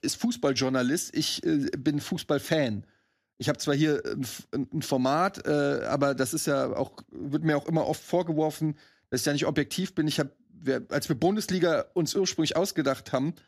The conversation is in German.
ist Fußballjournalist, ich äh, bin Fußballfan. Ich habe zwar hier ein, F- ein Format, äh, aber das ist ja auch wird mir auch immer oft vorgeworfen, dass ich ja nicht objektiv bin. Ich habe, als wir Bundesliga uns ursprünglich ausgedacht haben,